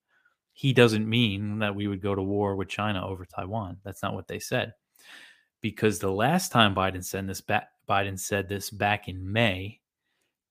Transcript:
he doesn't mean that we would go to war with China over Taiwan. That's not what they said. Because the last time Biden said this, Biden said this back in May,